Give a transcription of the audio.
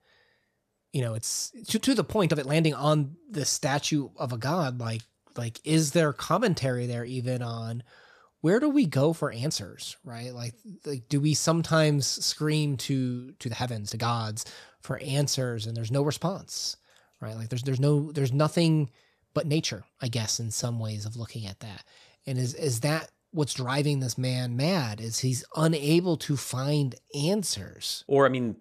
you know it's to, to the point of it landing on the statue of a god like like is there commentary there even on where do we go for answers right like like do we sometimes scream to to the heavens to gods for answers and there's no response right like there's there's no there's nothing but nature i guess in some ways of looking at that and is is that what's driving this man mad is he's unable to find answers or i mean